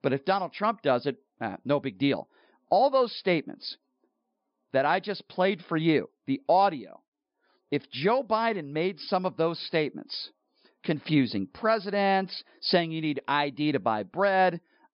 but if donald trump does it, eh, no big deal. all those statements that i just played for you. The audio. If Joe Biden made some of those statements, confusing presidents, saying you need ID to buy bread,